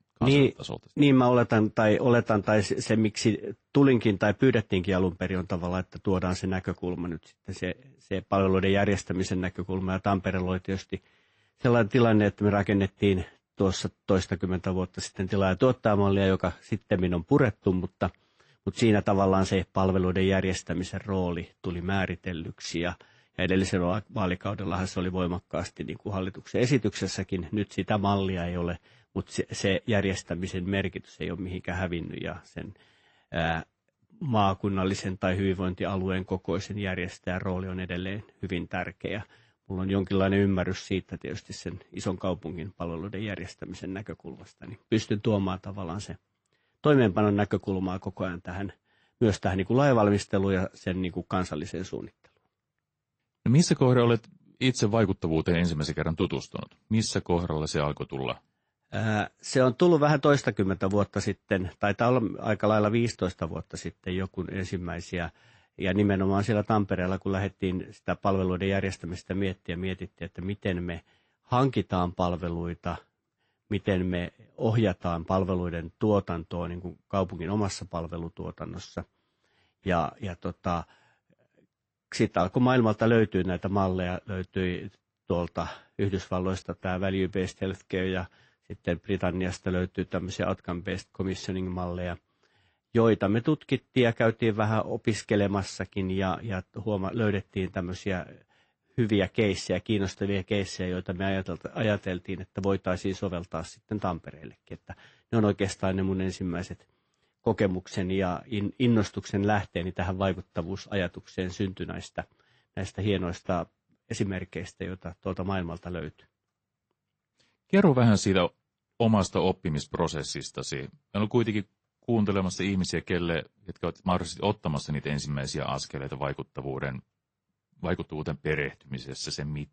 tasolla. Niin, niin mä oletan tai, oletan, tai se, se miksi tulinkin tai pyydettiinkin alun perin on tavallaan, että tuodaan se näkökulma nyt sitten, se, se palveluiden järjestämisen näkökulma. Ja Tampereella oli tietysti sellainen tilanne, että me rakennettiin tuossa toistakymmentä vuotta sitten tila- ja tuottajamallia, joka sitten on purettu, mutta, mutta siinä tavallaan se palveluiden järjestämisen rooli tuli määritellyksi. Ja ja edellisen vaalikaudellahan se oli voimakkaasti niin kuin hallituksen esityksessäkin, nyt sitä mallia ei ole, mutta se järjestämisen merkitys ei ole mihinkään hävinnyt ja sen ää, maakunnallisen tai hyvinvointialueen kokoisen järjestäjän rooli on edelleen hyvin tärkeä. Mulla on jonkinlainen ymmärrys siitä tietysti sen ison kaupungin palveluiden järjestämisen näkökulmasta, niin pystyn tuomaan tavallaan se toimeenpanon näkökulmaa koko ajan tähän, myös tähän niin laivalmisteluun ja sen niin kuin kansalliseen suunnitteluun. No missä kohdalla olet itse vaikuttavuuteen ensimmäisen kerran tutustunut? Missä kohdalla se alkoi tulla? Se on tullut vähän toistakymmentä vuotta sitten, taitaa olla aika lailla 15 vuotta sitten, joku ensimmäisiä. Ja nimenomaan siellä Tampereella, kun lähdettiin sitä palveluiden järjestämistä miettiä, mietittiin, että miten me hankitaan palveluita, miten me ohjataan palveluiden tuotantoa niin kuin kaupungin omassa palvelutuotannossa. Ja, ja tota sitten alkoi maailmalta löytyy näitä malleja, löytyi tuolta Yhdysvalloista tämä value-based healthcare ja sitten Britanniasta löytyy tämmöisiä outcome-based commissioning-malleja, joita me tutkittiin ja käytiin vähän opiskelemassakin ja, ja huoma- löydettiin tämmöisiä hyviä keissejä, kiinnostavia keissejä, joita me ajateltiin, että voitaisiin soveltaa sitten Tampereellekin. Että ne on oikeastaan ne mun ensimmäiset kokemuksen ja innostuksen lähteeni niin tähän vaikuttavuusajatukseen syntyi näistä, näistä, hienoista esimerkkeistä, joita tuolta maailmalta löytyy. Kerro vähän siitä omasta oppimisprosessistasi. Meillä kuitenkin kuuntelemassa ihmisiä, kelle, jotka ovat mahdollisesti ottamassa niitä ensimmäisiä askeleita vaikuttavuuden, vaikuttavuuden perehtymisessä, sen